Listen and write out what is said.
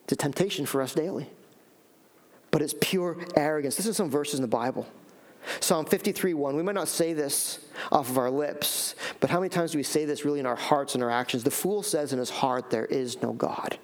a temptation for us daily. But it's pure arrogance. This is some verses in the Bible. Psalm 53, one. We might not say this off of our lips, but how many times do we say this really in our hearts and our actions? The fool says in his heart, There is no God.